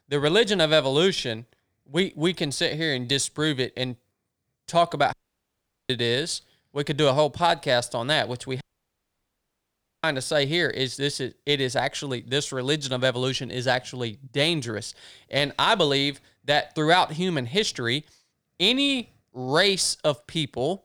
the religion of evolution we, we can sit here and disprove it and talk about it is we could do a whole podcast on that which we trying to say here is this is, it is actually this religion of evolution is actually dangerous and i believe that throughout human history any race of people